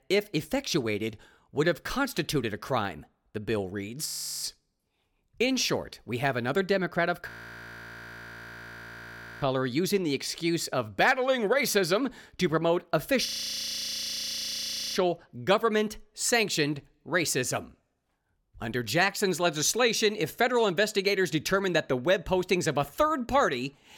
if effectuated, would have constituted a crime, the bill reads. In short, we have another Democrat of color using the excuse of battling racism to promote official government sanctioned racism. Under Jackson's legislation, if federal investigators determined that the web postings of a third party